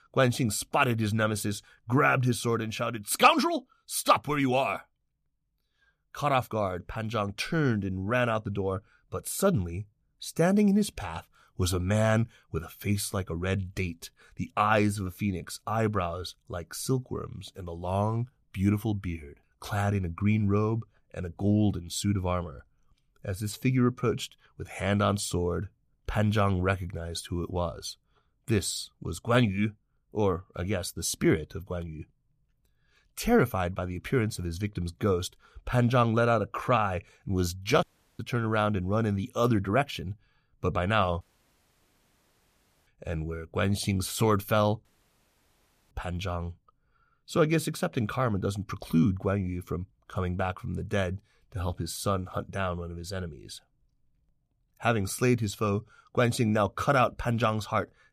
Guan Xing spotted his nemesis, grabbed his sword, and shouted, Scoundrel, stop where you are! Caught off guard, Pan Zhang turned and ran out the door, but suddenly, standing in his path, was a man with a face like a red date, the eyes of a phoenix, eyebrows like silkworms, and a long, beautiful beard. Clad in a green robe and a golden suit of armor. As this figure approached with hand on sword, Pan Zhang recognized who it was. This was Guan Yu, or I uh, guess the spirit of Guan Yu. Terrified by the appearance of his victim's ghost, Pan Zhang let out a cry and was just to turn around and run in the other direction. But by now, and where Guan Xing's sword fell, Pan Zhang. So, I guess accepting karma doesn't preclude Guan Yu from coming back from the dead to help his son hunt down one of his enemies. Having slayed his foe, Guan Xing now cut out Pan Zhang's heart